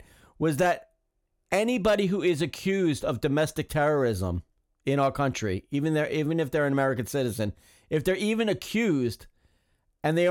Was that anybody who is accused of domestic terrorism in our country, even even if they're an American citizen, if they're even accused, and they